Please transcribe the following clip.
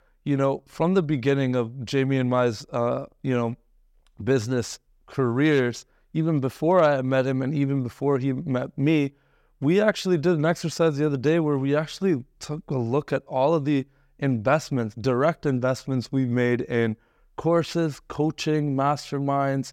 you know, from the beginning of Jamie and my's, uh, you know, business careers, even before I met him, and even before he met me. We actually did an exercise the other day where we actually took a look at all of the investments, direct investments we've made in courses, coaching, masterminds,